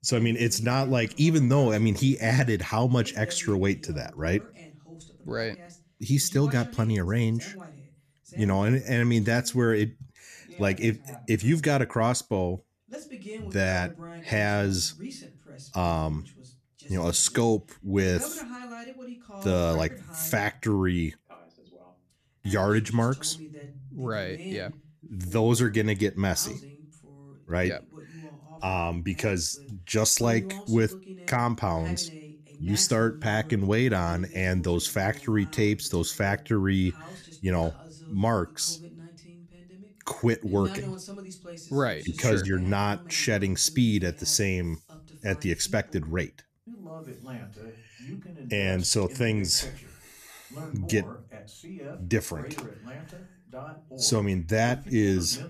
So I mean, it's not like even though I mean he added how much extra weight to that, right? right He's still got plenty of range you know and, and I mean that's where it like if if you've got a crossbow that has um you know a scope with the like factory yardage marks right yeah, those are gonna get messy right yeah um, because just like with compounds, you start packing weight on, and those factory tapes, those factory, you know, marks quit working. Right. Because sure. you're not shedding speed at the same, at the expected rate. And so things get different. So, I mean, that is